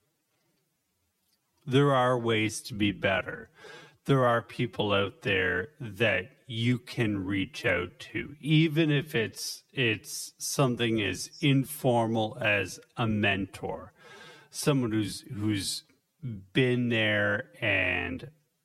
there are ways to be better. There are people out there that you can reach out to, even if it's, it's something as informal as a mentor, someone who's, who's been there and